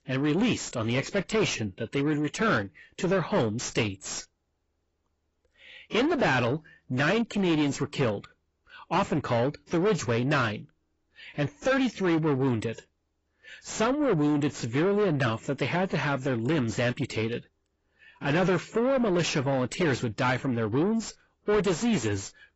and released on the expectation that they would return to their home states. In the battle, nine Canadians were killed. Often called the Ridgeway Nine, and 33 were wounded. Some were wounded severely enough that they had to have their limbs amputated. Another four militia volunteers would die from their wounds or diseases